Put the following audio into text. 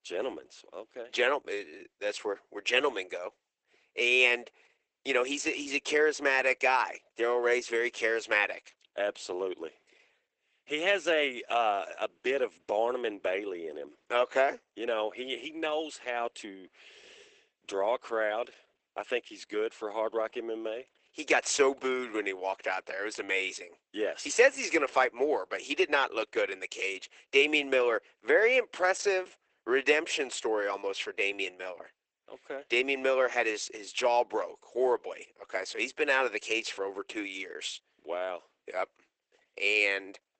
Gentlemen's, okay. Gentlemen, that's where where gentlemen go. And you know he's a, he's a charismatic guy. Darryl Ray's very charismatic. Absolutely. He has a uh, a bit of Barnum and Bailey in him. Okay. You know he he knows how to draw a crowd. I think he's good for hard rock MMA. He got so booed when he walked out there. It was amazing. Yes. He says he's going to fight more, but he did not look good in the cage. Damian Miller, very impressive redemption story almost for Damian Miller. Okay. Damian Miller had his, his jaw broke horribly. Okay. So he's been out of the cage for over two years. Wow. Yep. And